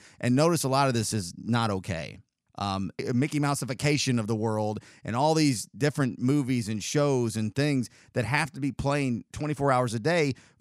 and notice a lot of this is not okay. Um, Mickey Mouseification of the world and all these different movies and shows and things that have to be playing 24 hours a day